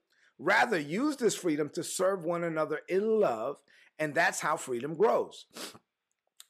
Rather, use this freedom to serve one another in love, and that's how freedom grows.